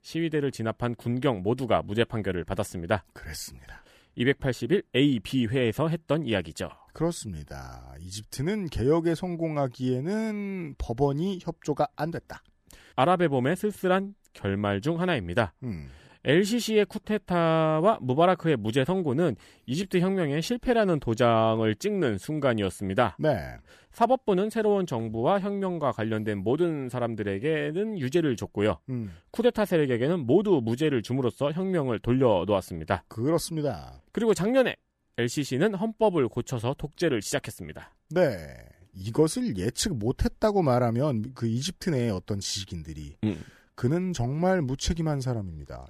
시위대를 진압한 군경 모두가 무죄 판결을 받았습니다. 그렇습니다. 281 A, B 회에서 했던 이야기죠. 그렇습니다. 이집트는 개혁에 성공하기에는 법원이 협조가 안 됐다. 아랍의 봄의 쓸쓸한 결말 중 하나입니다. 음. LCC의 쿠데타와 무바라크의 무죄 선고는 이집트 혁명의 실패라는 도장을 찍는 순간이었습니다. 네. 사법부는 새로운 정부와 혁명과 관련된 모든 사람들에게는 유죄를 줬고요. 음. 쿠데타 세력에게는 모두 무죄를 줌으로써 혁명을 돌려놓았습니다. 그렇습니다. 그리고 작년에 LCC는 헌법을 고쳐서 독재를 시작했습니다. 네. 이것을 예측 못 했다고 말하면 그이집트 내의 어떤 지식인들이 음. 그는 정말 무책임한 사람입니다.